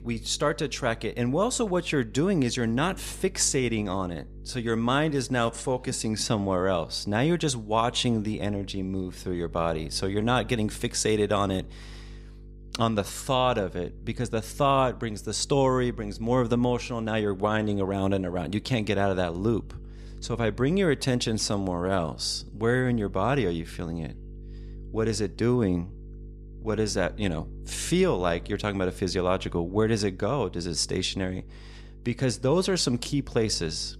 we start to track it and also what you're doing is you're not fixating on it so your mind is now focusing somewhere else now you're just watching the energy move through your body so you're not getting fixated on it on the thought of it because the thought brings the story brings more of the emotional now you're winding around and around you can't get out of that loop so if i bring your attention somewhere else where in your body are you feeling it what is it doing what does that you know feel like you're talking about a physiological where does it go does it stationary because those are some key places